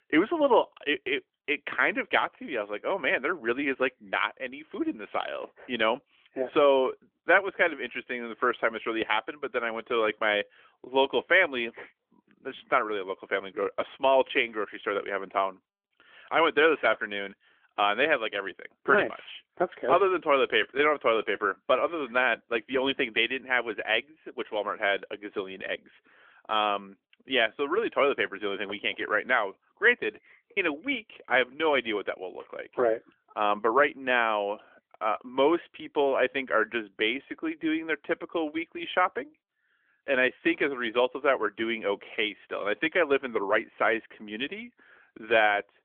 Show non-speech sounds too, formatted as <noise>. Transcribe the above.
it was a little it it, it kind of got to me. I was like, oh man, there really is like not any food in this aisle. You know, yeah. so that was kind of interesting. The first time it's really happened, but then I went to like my local family. <laughs> It's not really a local family gro— a small chain grocery store that we have in town. I went there this afternoon, uh, and they had like everything. Pretty much. That's good. Other than toilet paper, they don't have toilet paper. But other than that, like the only thing they didn't have was eggs, which Walmart had a gazillion eggs. Um, Yeah. So really, toilet paper is the only thing we can't get right now. Granted, in a week, I have no idea what that will look like. Right. Um, But right now, uh, most people, I think, are just basically doing their typical weekly shopping. And I think as a result of that, we're doing okay still. And I think I live in the right size community that